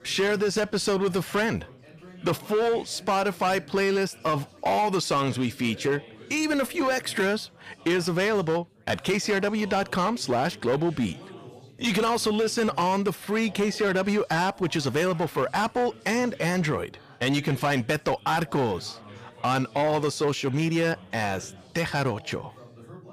Share this episode with a friend. The full Spotify playlist of all the songs we feature, even a few extras, is available at kcrw.com globalbeat. You can also listen on the free KCRW app, which is available for Apple and Android. And you can find Beto Arcos on all the social media as Tejarocho.